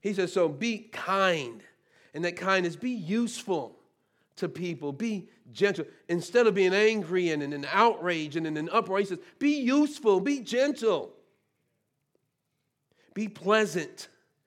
He says, so be kind. And that kindness, be useful to people, be gentle. Instead of being angry and in an outrage and in an uproar, he says, be useful, be gentle, be pleasant